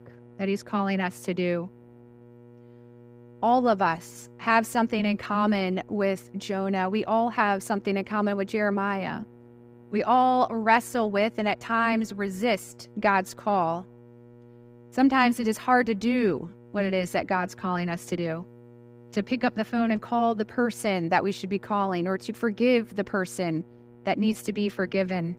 that he's calling us to do. All of us have something in common with Jonah. We all have something in common with Jeremiah. We all wrestle with and at times resist God's call. Sometimes it is hard to do what it is that God's calling us to do to pick up the phone and call the person that we should be calling or to forgive the person that needs to be forgiven